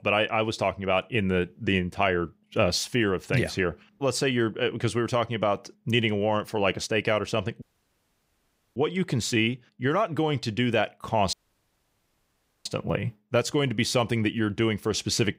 But I, I was talking about in the, the entire uh, sphere of things yeah. here. Let's say you're, because uh, we were talking about needing a warrant for like a stakeout or something. What you can see, you're not going to do that constantly. That's going to be something that you're doing for a specific